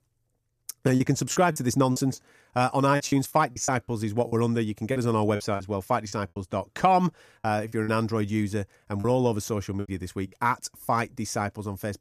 You can subscribe to this nonsense uh, on iTunes. Fight Disciples is what we're under. You can get us on our website as well, fightdisciples.com, uh, if you're an Android user. And we're all over social media this week, at Fight Disciples on